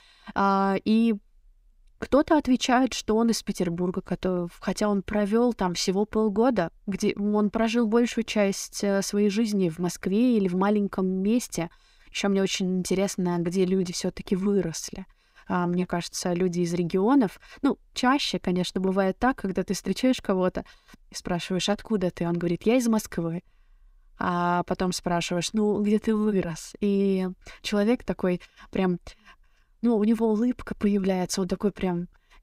И кто-то отвечает, что он из Петербурга, который... хотя он провел там всего полгода, где он прожил большую часть своей жизни в Москве или в маленьком месте, еще мне очень интересно, где люди все-таки выросли мне кажется, люди из регионов, ну, чаще, конечно, бывает так, когда ты встречаешь кого-то и спрашиваешь, откуда ты? Он говорит, я из Москвы. А потом спрашиваешь, ну, где ты вырос? И человек такой прям, ну, у него улыбка появляется, он такой прям